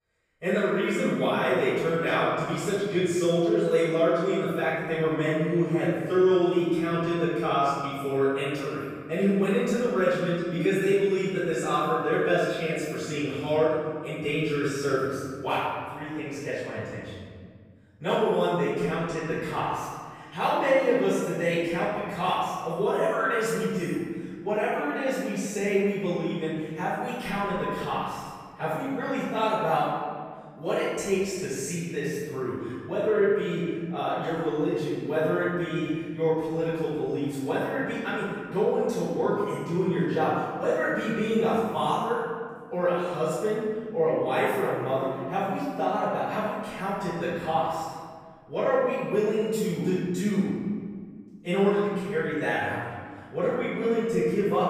And the reason why they turned out to be such good soldiers lay largely in the fact that they were men who had thoroughly counted the cost before entering and who went into the regiment because they believed that this offered their best chance for seeing hard and dangerous service. Wow, three things catch my attention. Number one, they counted the cost. How many of us today count the cost of whatever it is we do, whatever it is we say we believe in? Have we counted the cost? Have we really thought about what it takes to see this through? Whether it be uh, your religion, whether it be your political beliefs, whether it be, I mean, going to work and doing your job, whether it be being a father or a husband or a wife or a mother have we thought about have we counted the cost what are we willing to, to do in order to carry that out what are we willing to give